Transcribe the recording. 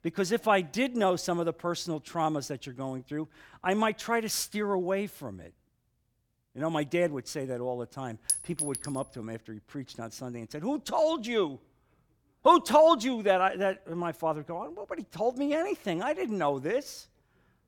because if I did know some of the personal traumas that you're going through, I might try to steer away from it you know my dad would say that all the time people would come up to him after he preached on sunday and said who told you who told you that, I, that? And my father would go nobody told me anything i didn't know this